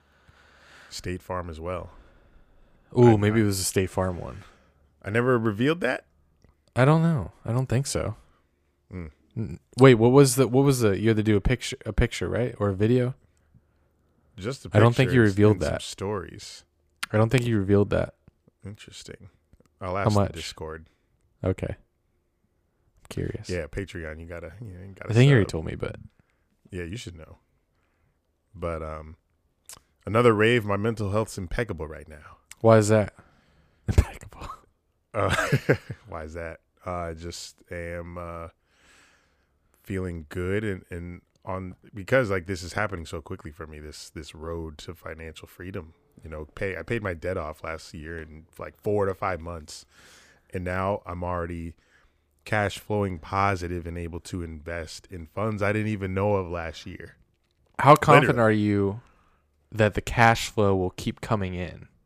State Farm as well. Ooh, I, maybe I, it was a State Farm one. I never revealed that. I don't know. I don't think so. Hmm wait what was the what was the you had to do a picture a picture right or a video just the picture i don't think you revealed some that stories i don't think you revealed that interesting i'll ask my discord okay I'm curious yeah patreon you gotta You, know, you gotta. i think sub. you already told me but yeah you should know but um another rave my mental health's impeccable right now why is that impeccable uh, why is that i uh, just am uh feeling good and, and on because like this is happening so quickly for me this this road to financial freedom you know pay i paid my debt off last year in like four to five months and now i'm already cash flowing positive and able to invest in funds i didn't even know of last year how confident Literally. are you that the cash flow will keep coming in